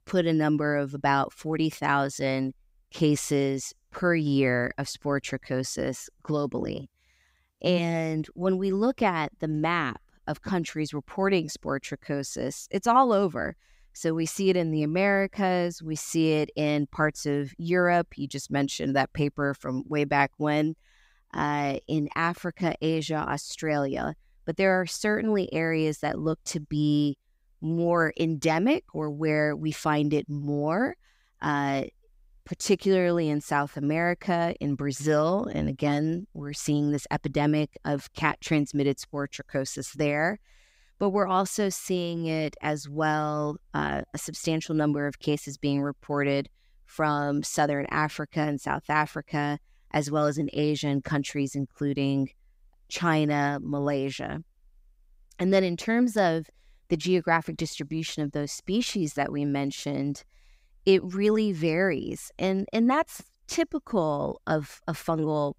put a number of about forty thousand cases per year of sporotrichosis globally. And when we look at the map of countries reporting sporotrichosis it's all over so we see it in the americas we see it in parts of europe you just mentioned that paper from way back when uh, in africa asia australia but there are certainly areas that look to be more endemic or where we find it more uh, particularly in south america in brazil and again we're seeing this epidemic of cat transmitted sporotrichosis there but we're also seeing it as well uh, a substantial number of cases being reported from southern africa and south africa as well as in asian countries including china malaysia and then in terms of the geographic distribution of those species that we mentioned it really varies, and, and that's typical of, of fungal